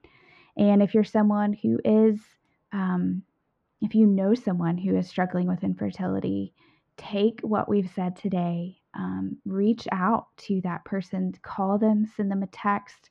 And if you're someone who is, um, if you know someone who is struggling with infertility, take what we've said today. Um, reach out to that person, call them, send them a text,